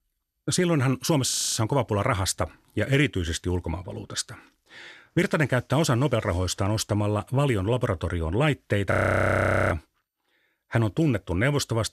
Silloinhan Suomessa on kova rahasta ja erityisesti ulkomaanvaluutasta. Virtanen käyttää osan Nobel-rahoistaan ostamalla valion laboratorion laitteita. Hän on tunnettu